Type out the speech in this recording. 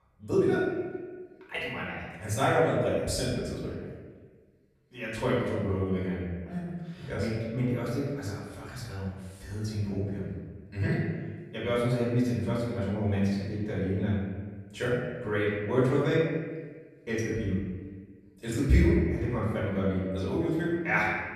Ved vi det? Ej, det må han have. Han snakkede om at drikke absent på et tidspunkt jeg tror ikke, de to behøver ud af hinanden. Yeah. Yes. Men, men det er også det, altså, folk har skrevet nogle fede ting på opium. Mm-hmm. Jeg bliver også nødt til at henvise til den første generation af romantiske digtere i England. Sure. Great. Wordsworth, ikke? Elskede piven. Elskede piven? Ja, det kunne han fandme godt lide. Altså opiumspiven? Ja.